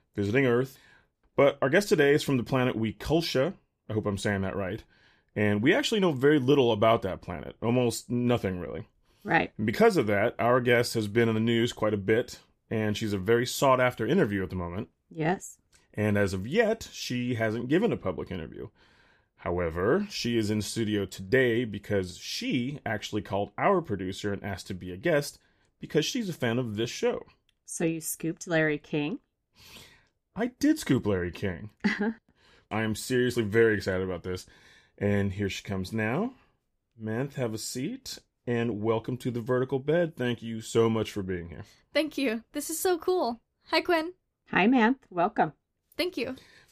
visiting earth but our guest today is from the planet wekolscha i hope i'm saying that right and we actually know very little about that planet almost nothing really right and because of that our guest has been in the news quite a bit and she's a very sought after interview at the moment. Yes. And as of yet, she hasn't given a public interview. However, she is in the studio today because she actually called our producer and asked to be a guest because she's a fan of this show. So you scooped Larry King? I did scoop Larry King. I am seriously very excited about this. And here she comes now. Manth, have a seat. And welcome to the Vertical Bed. Thank you so much for being here. Thank you. This is so cool. Hi, Quinn. Hi, Manth. Welcome. Thank you.